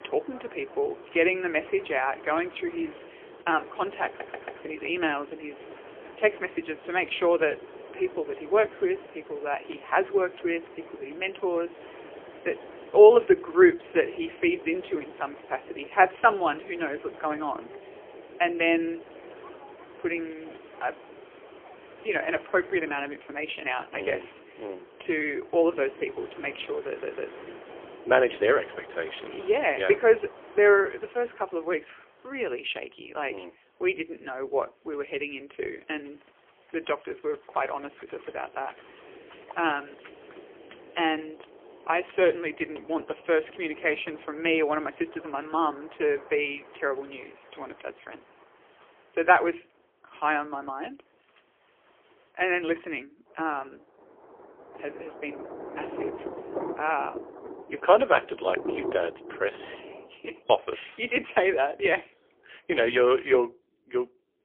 talking to people, getting the message out, going through his um, contacts and his emails and his. Text messages to make sure that people that he works with, people that he has worked with, people that he mentors, that all of the groups that he feeds into in some capacity have someone who knows what's going on, and then putting a you know an appropriate amount of information out, I mm, guess, mm. to all of those people to make sure that manage their expectations. Yeah, yeah. because there are, the first couple of weeks. Really shaky. Like, hmm. we didn't know what we were heading into, and the doctors were quite honest with us about that. Um, and I certainly didn't want the first communication from me or one of my sisters or my mum to be terrible news to one of dad's friends. So that was high on my mind. And then listening um, has, has been massive. Um, You've kind of acted like your dad's press. office you did say that yeah you know you're you're you're